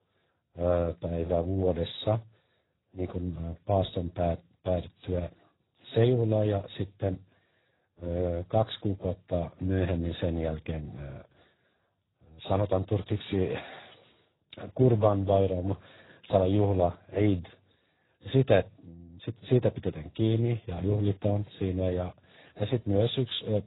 vuodessa, niin kuin paaston päädyttyä se juhla ja sitten kaksi kuukautta myöhemmin sen jälkeen sanotaan turkiksi kurban bayram, siellä juhla eid. Siitä, siitä, pitetään kiinni ja juhlitaan siinä. Ja, sitten myös yksi